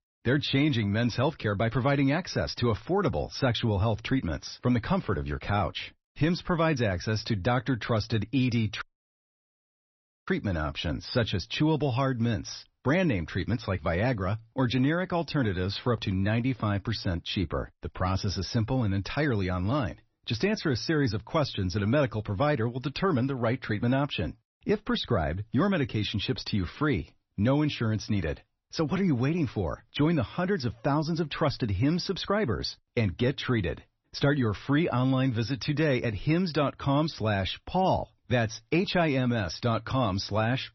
They're changing men's health care by providing access to affordable sexual health treatments from the comfort of your couch. HIMS provides access to doctor-trusted ED treatment options such as chewable hard mints, brand name treatments like Viagra, or generic alternatives for up to 95% cheaper. The process is simple and entirely online. Just answer a series of questions and a medical provider will determine the right treatment option. If prescribed, your medication ships to you free, no insurance needed so what are you waiting for join the hundreds of thousands of trusted hymns subscribers and get treated start your free online visit today at himscom paul that's h-i-m-s dot